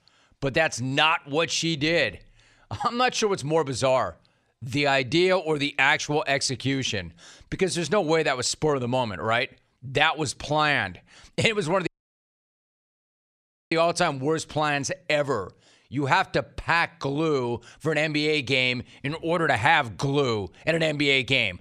but that's not what she did i'm not sure what's more bizarre the idea or the actual execution because there's no way that was spur of the moment right that was planned and it was one of the all-time worst plans ever you have to pack glue for an NBA game in order to have glue in an NBA game.